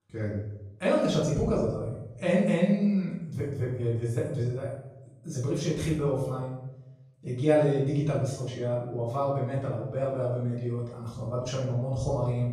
כן. אין הרגשת סיפוק כזאת הרי. אין, אין... וזה... ו- ו- ו- ו- ו- ו- בריף שהתחיל באופליין, הגיע לדיגיטל וסושיאל, הוא עבר באמת על הרבה הרבה הרבה מדיות, אנחנו עבדנו שם עם המון חומרים,